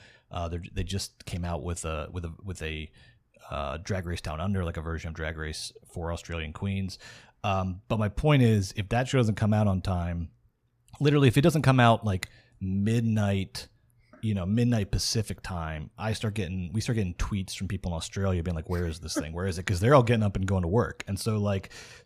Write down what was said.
uh, they just came out with a, with a with a uh, drag race down under like a version of drag race for Australian Queens. Um, but my point is if that show doesn't come out on time literally if it doesn't come out like midnight you know midnight pacific time i start getting we start getting tweets from people in australia being like where is this thing where is it because they're all getting up and going to work and so like